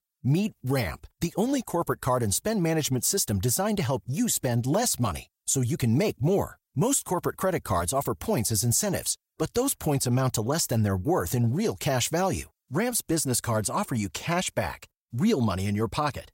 Meet RAMP, the only corporate card and spend management system designed to help you spend less money so you can make more. Most corporate credit cards offer points as incentives, but those points amount to less than they're worth in real cash value. RAMP's business cards offer you cash back, real money in your pocket.